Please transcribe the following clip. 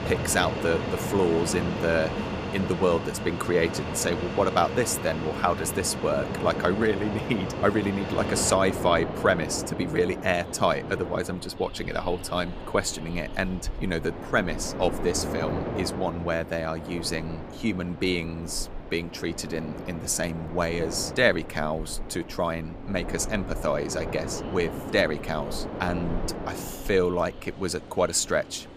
picks out the the flaws in the in the world that's been created, and say, well, what about this? Then, well, how does this work? Like, I really need, I really need, like, a sci fi premise to be really airtight. Otherwise, I'm just watching it the whole time, questioning it. And you know, the premise of this film is one where they are using human beings. Being treated in, in the same way as dairy cows to try and make us empathize, I guess, with dairy cows. And I feel like it was a, quite a stretch